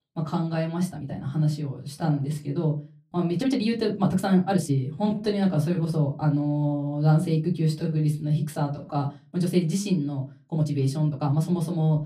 まあ、考えましたみたいな話をしたんですけど、まあ、めちゃめちゃ理由って、まあ、たくさんあるし、本当になんかそれこそ、あのー、男性育休取得率の低さとか、女性自身のこうモチベーションとか、まあ、そもそも